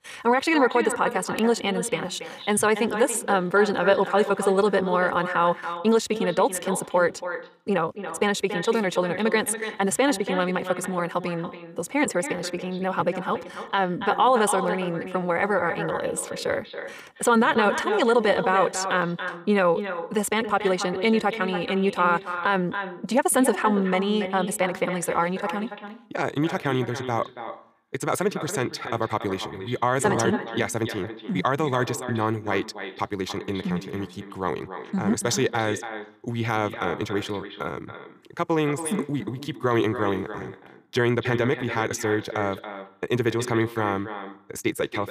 And we're actually going to record this podcast in English and in Spanish. And so I think this um, version of it will probably focus a little bit more on how English speaking adults can support, you know, Spanish speaking children or children of immigrants. And the Spanish speaking one, we might focus more on helping those parents who are spanish speaking know how they can help um, but all of us are learning from wherever our angle is for sure so on that note tell me a little bit about um, you know the hispanic population in utah county in utah um, do you have a sense of how many um, hispanic families there are in utah county yeah in utah county there's about it's about 17% of our population we are the 17? large yeah 17 we are the largest non-white population in the county, mm-hmm. and we keep growing, mm-hmm. um, especially as we have um, interracial um, couplings. Mm-hmm. We we keep growing and growing. Um, during the pandemic, we had a surge of individuals coming from states like